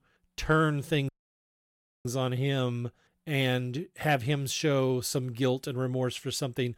turn things on him. And have him show some guilt and remorse for something,